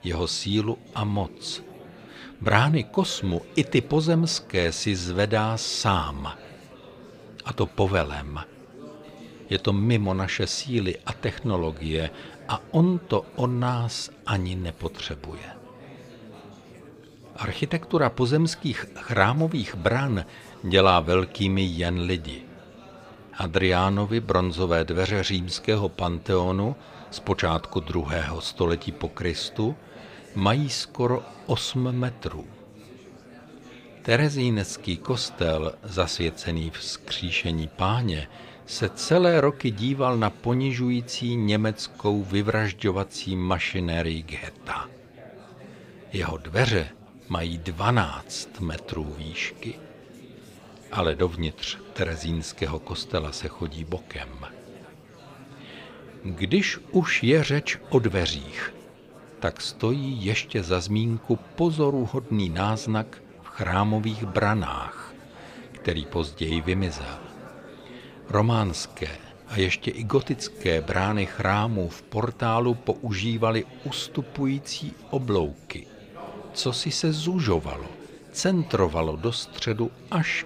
jeho sílu a moc. Brány kosmu i ty pozemské si zvedá sám. A to povelem. Je to mimo naše síly a technologie a on to o nás ani nepotřebuje. Architektura pozemských chrámových bran dělá velkými jen lidi. Adriánovi bronzové dveře římského panteonu z počátku druhého století po Kristu mají skoro 8 metrů. Terezínecký kostel, zasvěcený v skříšení páně, se celé roky díval na ponižující německou vyvražďovací mašinérii Geta. Jeho dveře, Mají 12 metrů výšky, ale dovnitř Terezínského kostela se chodí bokem. Když už je řeč o dveřích, tak stojí ještě za zmínku pozoruhodný náznak v chrámových branách, který později vymizel. Románské a ještě i gotické brány chrámů v portálu používaly ustupující oblouky co si se zužovalo, centrovalo do středu až